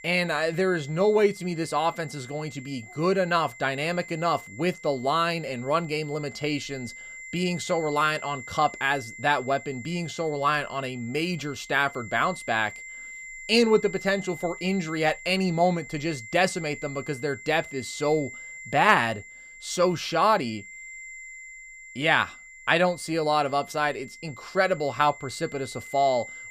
and I, there is no way to me this offense is going to be good enough dynamic enough with the line and run game limitations being so reliant on cup as that weapon being so reliant on a major stafford bounce back and with the potential for injury at any moment to just decimate them because their depth is so bad so shoddy. Yeah, I don't see a lot of upside. It's incredible how precipitous a fall